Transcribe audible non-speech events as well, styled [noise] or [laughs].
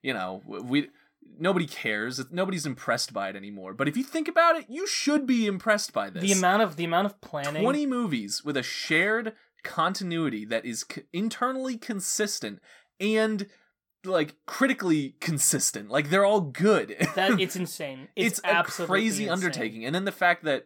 you know, we. Nobody cares. Nobody's impressed by it anymore. But if you think about it, you should be impressed by this. The amount of the amount of planning. Twenty movies with a shared continuity that is internally consistent and like critically consistent. Like they're all good. That, it's insane. It's, [laughs] it's absolutely a crazy insane. undertaking. And then the fact that